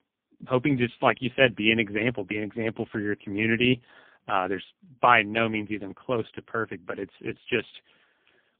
hoping just like you said be an example be an example for your community uh, there's by no means even close to perfect but it's it's just